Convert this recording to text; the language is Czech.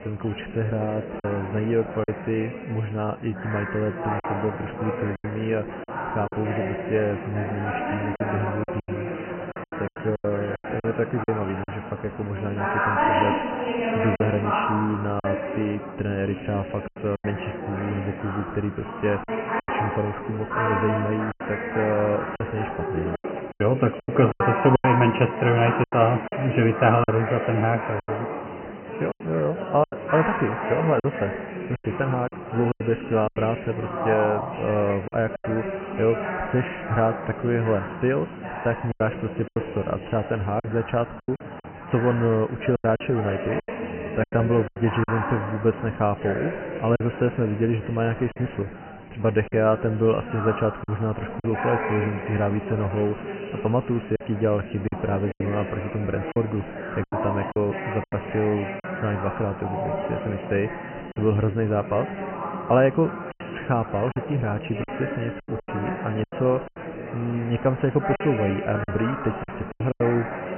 ten kouč chce hrát, znají jeho kvality, možná i ti majitelé tomu fotbalu trošku víc rozumí a chápou, že prostě nezměníš tým jako během dvou týdnů. Tak jenom je to takový zajímavý, no, že fakt jako možná nějaký ten pohled do zahraničí na ty trenéry třeba fakt menších klubů nebo klubů, který prostě většinu fanoušků moc ani nezajímají, tak občas není špatný, no. Jo, tak ukazuje to třeba i Manchester United a že vytáhl a ten háka, že jo. Jo, jo, ale, ale taky, jo, hele, zase, prostě ten Hák, dlouhodobě skvělá práce prostě uh, v Ajaxu, jo, chceš hrát takovýhle styl, tak mu dáš prostě prostor a třeba ten Hák z začátku, co on učil hráče United, tak tam bylo vidět, že oni to vůbec nechápou, ale zase jsme viděli, že to má nějaký smysl. Třeba Dechea ten byl asi v začátku možná trošku zoufalý z toho, že musí hrát více nohou a pamatuju si, jaký dělal chyby právě zrovna proti tomu Brentfordu, jak to tam jako zaprasil možná i dvakrát, jo, teď nejsem jistý, to byl hrozný zápas, ale jako ty schápal, že ti hráči prostě se něco učí a něco někam se jako posouvají a dobrý, teď prostě prohrajou,